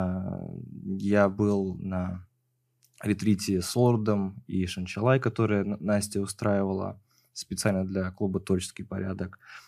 э, я был на ретрите с Лордом и Шанчалай, которые Настя устраивала специально для клуба «Творческий порядок».